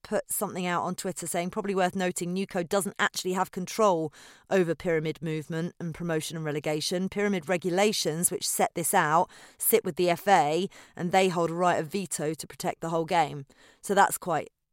put something out on twitter saying probably worth noting nuco doesn't actually have control over pyramid movement and promotion and relegation pyramid regulations which set this out sit with the fa and they hold a right of veto to protect the whole game so that's quite